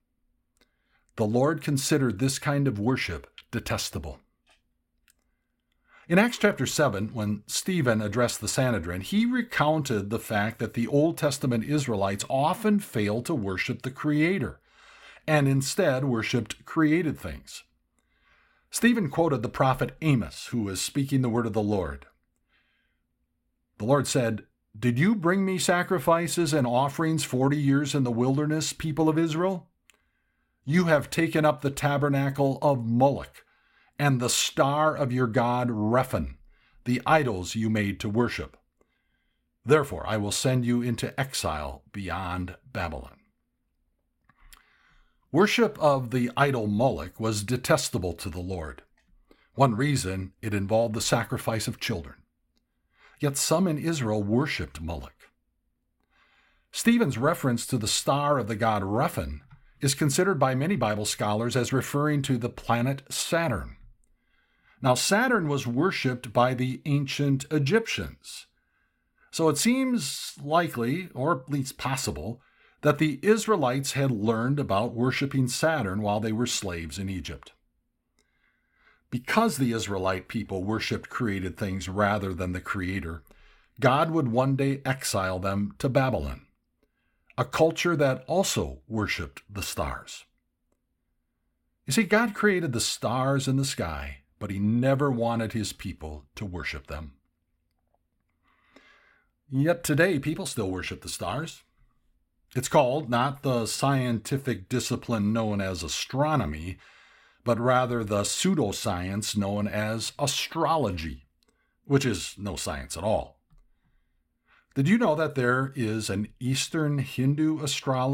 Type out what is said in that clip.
The Lord considered this kind of worship detestable. In Acts chapter 7, when Stephen addressed the Sanhedrin, he recounted the fact that the Old Testament Israelites often failed to worship the Creator and instead worshiped created things. Stephen quoted the prophet Amos, who was speaking the word of the Lord. The Lord said, did you bring me sacrifices and offerings forty years in the wilderness people of israel you have taken up the tabernacle of moloch and the star of your god rephan the idols you made to worship. therefore i will send you into exile beyond babylon worship of the idol moloch was detestable to the lord one reason it involved the sacrifice of children. Yet some in Israel worshipped Moloch. Stephen's reference to the star of the god Rephan is considered by many Bible scholars as referring to the planet Saturn. Now Saturn was worshipped by the ancient Egyptians. So it seems likely, or at least possible, that the Israelites had learned about worshipping Saturn while they were slaves in Egypt. Because the Israelite people worshipped created things rather than the Creator, God would one day exile them to Babylon, a culture that also worshipped the stars. You see, God created the stars in the sky, but He never wanted His people to worship them. Yet today, people still worship the stars. It's called not the scientific discipline known as astronomy. But rather the pseudoscience known as astrology, which is no science at all. Did you know that there is an Eastern Hindu